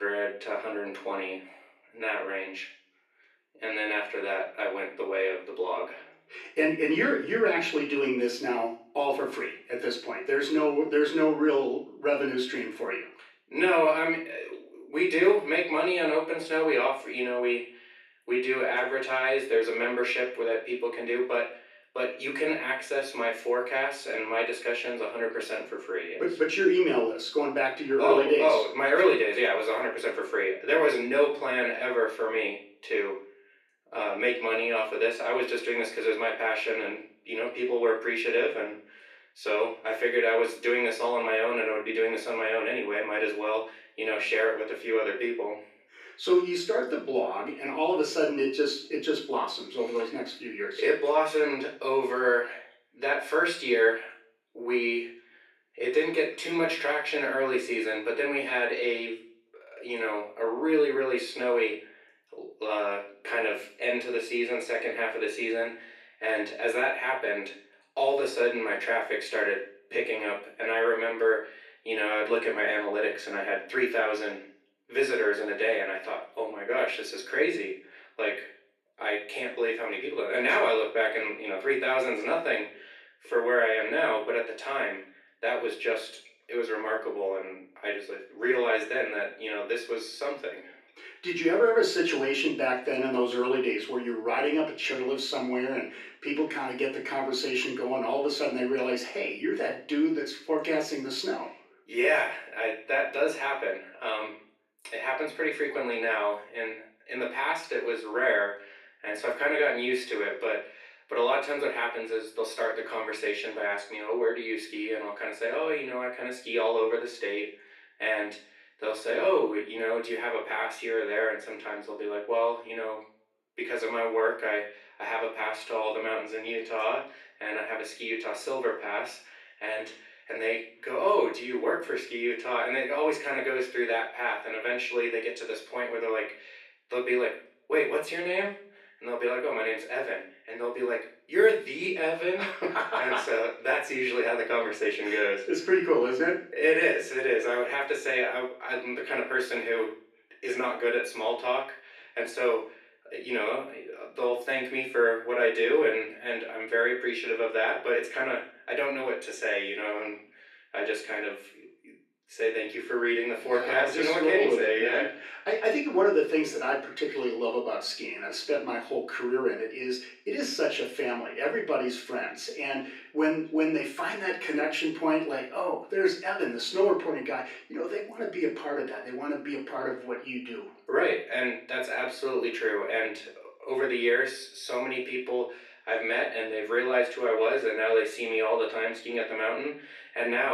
to 120 in that range, and then after that, I went the way of the blog. And and you're you're actually doing this now all for free at this point. There's no there's no real revenue stream for you. No, I'm. We do make money on Open Snow. We offer, you know, we we do advertise there's a membership that people can do but but you can access my forecasts and my discussions 100% for free yes. but, but your email list going back to your oh, early days Oh, my early days yeah it was 100% for free there was no plan ever for me to uh, make money off of this i was just doing this because it was my passion and you know people were appreciative and so i figured i was doing this all on my own and i would be doing this on my own anyway might as well you know share it with a few other people so you start the blog, and all of a sudden, it just it just blossoms over those next few years. It blossomed over that first year. We it didn't get too much traction early season, but then we had a you know a really really snowy uh, kind of end to the season, second half of the season, and as that happened, all of a sudden my traffic started picking up, and I remember you know I'd look at my analytics, and I had three thousand. Visitors in a day, and I thought, "Oh my gosh, this is crazy! Like, I can't believe how many people." There are. And now I look back, and you know, three thousands nothing for where I am now. But at the time, that was just it was remarkable, and I just realized then that you know this was something. Did you ever have a situation back then in those early days where you're riding up a chairlift somewhere and people kind of get the conversation going? All of a sudden, they realize, "Hey, you're that dude that's forecasting the snow." Yeah, I, that does happen. Um, it happens pretty frequently now and in, in the past it was rare and so i've kind of gotten used to it but but a lot of times what happens is they'll start the conversation by asking me oh where do you ski and i'll kind of say oh you know i kind of ski all over the state and they'll say oh you know do you have a pass here or there and sometimes they'll be like well you know because of my work i i have a pass to all the mountains in utah and i have a ski utah silver pass and and they go, oh, do you work for Ski Utah? And it always kind of goes through that path. And eventually they get to this point where they're like, they'll be like, wait, what's your name? And they'll be like, oh, my name's Evan. And they'll be like, you're the Evan. and so that's usually how the conversation goes. It's pretty cool, isn't it? It is. It is. I would have to say, I, I'm the kind of person who is not good at small talk. And so, you know they'll thank me for what i do and and i'm very appreciative of that but it's kind of i don't know what to say you know and i just kind of Say thank you for reading the forecast. Yeah, I'll just you know what roll can you with say? It, yeah, I, I think one of the things that I particularly love about skiing—I've spent my whole career in it—is it is such a family. Everybody's friends, and when when they find that connection point, like oh, there's Evan, the snow reporting guy. You know, they want to be a part of that. They want to be a part of what you do. Right, and that's absolutely true, and. Over the years, so many people I've met and they've realized who I was and now they see me all the time skiing at the mountain. And